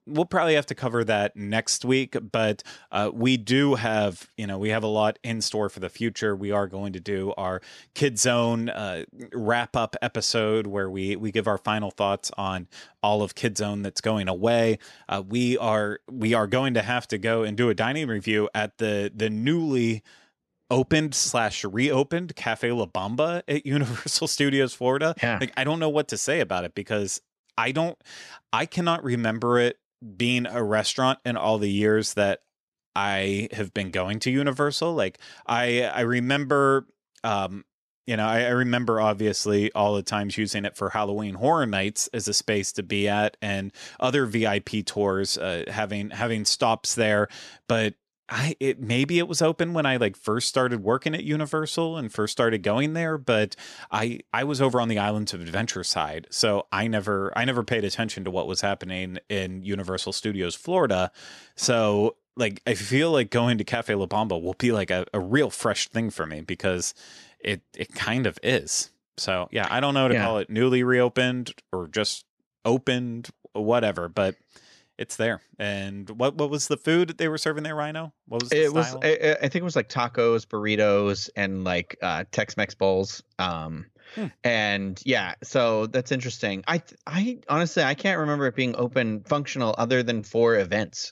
we'll probably have to cover that next week but uh, we do have you know we have a lot in store for the future we are going to do our kid zone uh, wrap up episode where we, we give our final thoughts on all of kids zone that's going away uh, we are we are going to have to go and do a dining review at the, the newly opened slash reopened cafe la bamba at universal studios florida yeah. like, i don't know what to say about it because i don't i cannot remember it being a restaurant in all the years that I have been going to Universal. Like I I remember um, you know, I, I remember obviously all the times using it for Halloween horror nights as a space to be at and other VIP tours, uh, having having stops there. But I it maybe it was open when I like first started working at Universal and first started going there, but I I was over on the Islands of Adventure side, so I never I never paid attention to what was happening in Universal Studios, Florida. So like I feel like going to Cafe La Bomba will be like a, a real fresh thing for me because it, it kind of is so yeah I don't know to yeah. call it newly reopened or just opened whatever but it's there and what what was the food that they were serving there Rhino what was the it style? was I, I think it was like tacos burritos and like uh, Tex Mex bowls. Um, Hmm. And, yeah, so that's interesting. I I honestly I can't remember it being open functional other than for events